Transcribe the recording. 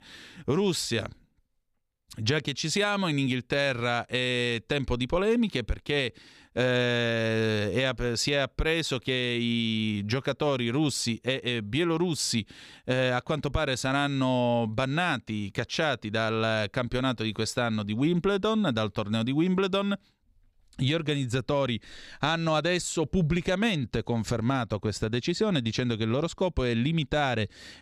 russa. Già che ci siamo in Inghilterra è tempo di polemiche perché eh, è, si è appreso che i giocatori russi e, e bielorussi eh, a quanto pare saranno bannati, cacciati dal campionato di quest'anno di Wimbledon dal torneo di Wimbledon gli organizzatori hanno adesso pubblicamente confermato questa decisione dicendo che il loro scopo è limitare